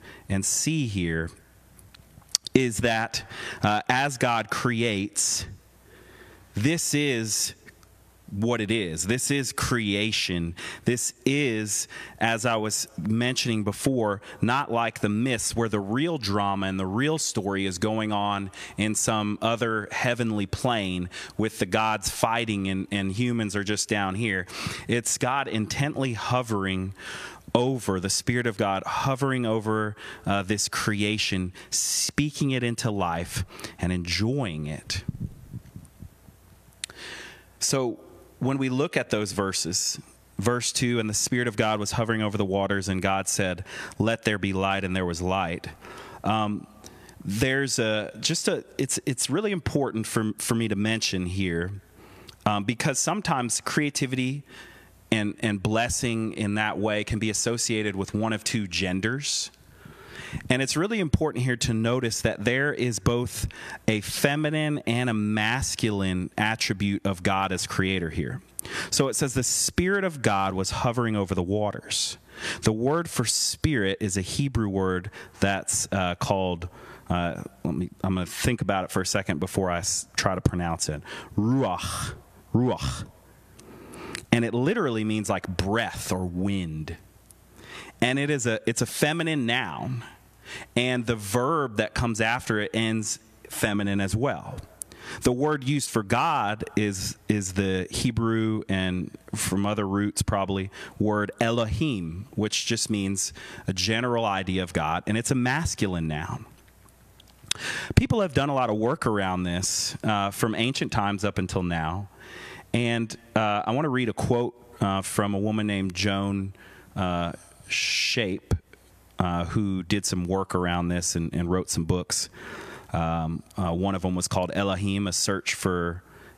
and see here is that uh, as God creates, this is what it is. This is creation. This is, as I was mentioning before, not like the myths where the real drama and the real story is going on in some other heavenly plane with the gods fighting and, and humans are just down here. It's God intently hovering over the Spirit of God, hovering over uh, this creation, speaking it into life and enjoying it. So when we look at those verses, verse 2, and the Spirit of God was hovering over the waters, and God said, Let there be light, and there was light. Um, there's a just a it's it's really important for, for me to mention here um, because sometimes creativity and and blessing in that way can be associated with one of two genders. And it's really important here to notice that there is both. A feminine and a masculine attribute of God as Creator here. So it says the Spirit of God was hovering over the waters. The word for Spirit is a Hebrew word that's uh, called. Uh, let me. I'm going to think about it for a second before I s- try to pronounce it. Ruach, ruach, and it literally means like breath or wind, and it is a it's a feminine noun, and the verb that comes after it ends. Feminine as well. The word used for God is, is the Hebrew and from other roots, probably, word Elohim, which just means a general idea of God, and it's a masculine noun. People have done a lot of work around this uh, from ancient times up until now, and uh, I want to read a quote uh, from a woman named Joan uh, Shape, uh, who did some work around this and, and wrote some books. Um, uh, one of them was called elahim a search for